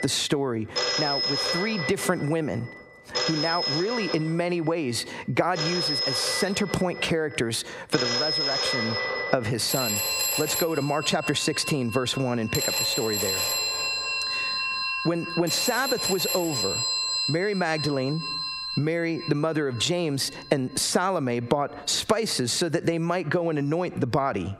the story. Now, with three different women, who now really, in many ways, God uses as center point characters for the resurrection of his son. Let's go to Mark chapter 16, verse 1, and pick up the story there. When, when Sabbath was over, Mary Magdalene, Mary, the mother of James, and Salome bought spices so that they might go and anoint the body